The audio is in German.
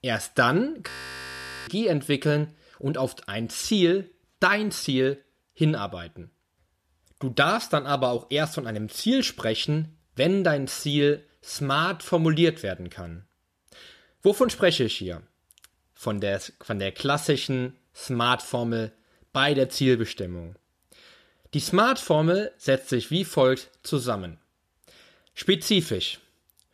Erst dann kannst Strategie entwickeln und auf ein Ziel, dein Ziel, hinarbeiten. Du darfst dann aber auch erst von einem Ziel sprechen, wenn dein Ziel smart formuliert werden kann. Wovon spreche ich hier? Von der, von der klassischen Smart-Formel bei der Zielbestimmung. Die Smart-Formel setzt sich wie folgt zusammen. Spezifisch.